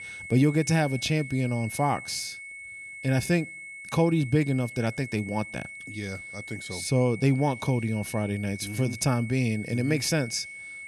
but you'll get to have a champion on fox and i think cody's big enough that i think they want that yeah i think so so they want cody on friday nights mm-hmm. for the time being and mm-hmm. it makes sense